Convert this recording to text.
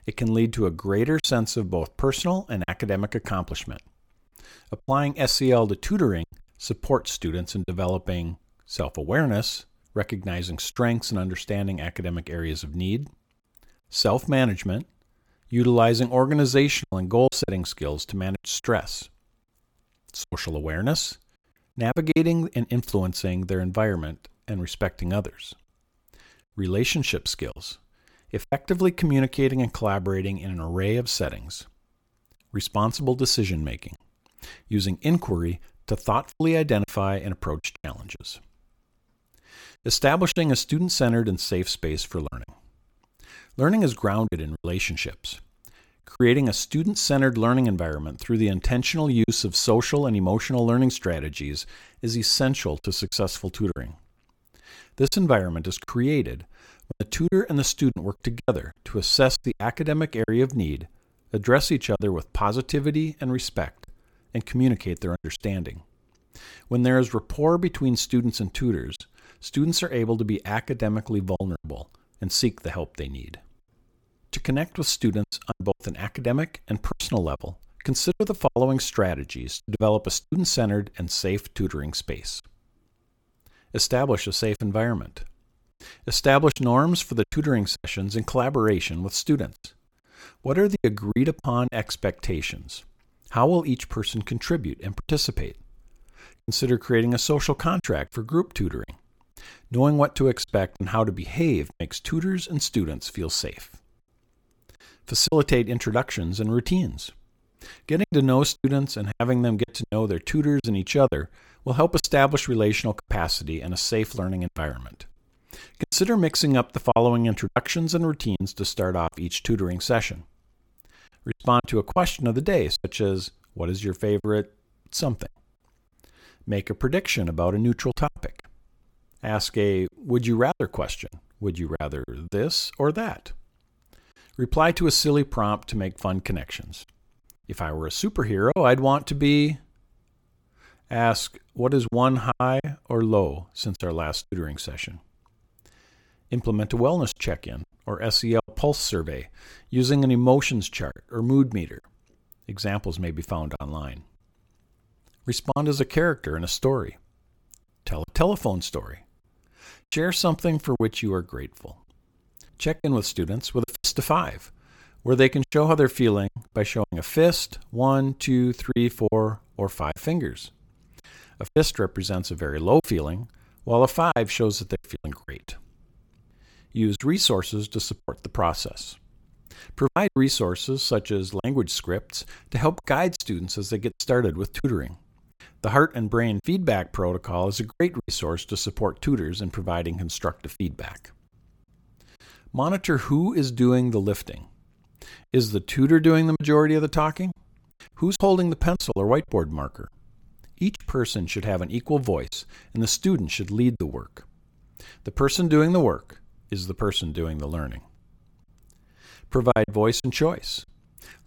it can lead to a greater sense of both personal and academic accomplishment. Applying SEL to tutoring supports students in developing self awareness, recognizing strengths and understanding academic areas of need, self management, utilizing organizational and goal setting skills to manage stress, social awareness, navigating and influencing their environment. And respecting others. Relationship skills, effectively communicating and collaborating in an array of settings. Responsible decision making, using inquiry to thoughtfully identify and approach challenges. Establishing a student centered and safe space for learning. Learning is grounded in relationships. Creating a student centered learning environment through the intentional use of social and emotional learning strategies is essential to successful tutoring. This environment is created when the tutor and the student work together to assess the academic area of need, address each other with positivity and respect, and communicate their understanding. When there is rapport between students and tutors, students are able to be academically vulnerable and seek the help they need. To connect with students on both an academic and personal level, consider the following strategies to develop a student centered and safe tutoring space. Establish a safe environment. Establish norms for the tutoring sessions in collaboration with students. What are the agreed upon expectations? How will each person contribute and participate? Consider creating a social contract for group tutoring. Knowing what to expect and how to behave makes tutors and students feel safe. Facilitate introductions and routines. Getting to know students and having them get to know their tutors and each other will help establish relational capacity in a safe learning environment consider mixing up the following introductions and routines to start off each tutoring session respond to a question of the day such as what is your favorite something make a prediction about a neutral topic ask a would you rather question would you rather this or that reply to a silly prompt to make fun connections if i were a superhero i'd want to be. Ask what is one high or low since our last tutoring session. Implement a wellness check in or SEL pulse survey using an emotions chart or mood meter. Examples may be found online. Respond as a character in a story. Tell a telephone story. Share something for which you are grateful. Check in with students with a fist to five, where they can show how they're feeling by showing a fist, one, two, three, four, or five fingers. A fist represents a very low feeling, while a five shows that they're feeling great. Use resources to support the process. Provide resources, such as language scripts, to help guide students as they get started with tutoring. The Heart and Brain Feedback Protocol is a great resource to support tutors in providing constructive feedback. Monitor who is doing the lifting. Is the tutor doing the majority of the talking? Who's holding the pencil or whiteboard marker? Each person should have an equal voice and the student should lead the work. The person doing the work is the person doing the learning. Provide voice and choice.